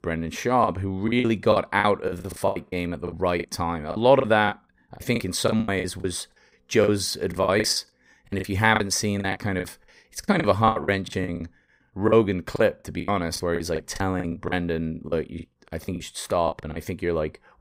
Brendan Sharp, who really got out of the fight game at the right time. A lot of that, I think, in some ways, was Joe's advice. And if you haven't seen that kind of. It's kind of a heart wrenching Rogan clip, to be honest, where he's like telling Brendan, look, you, I think you should stop. And I think you're like